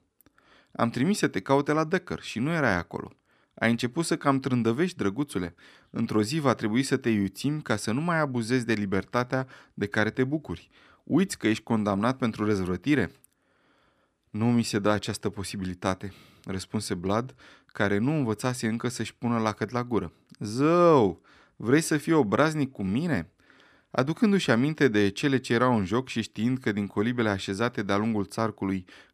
Am trimis să te caute la Dăcăr și nu erai acolo. Ai început să cam trândăvești, drăguțule. Într-o zi va trebui să te iuțim ca să nu mai abuzezi de libertatea de care te bucuri. Uiți că ești condamnat pentru răzvrătire? Nu mi se dă această posibilitate, răspunse Blad, care nu învățase încă să-și pună lacăt la gură. Zău, vrei să fii obraznic cu mine? aducându-și aminte de cele ce erau în joc și știind că din colibele așezate de-a lungul țarcului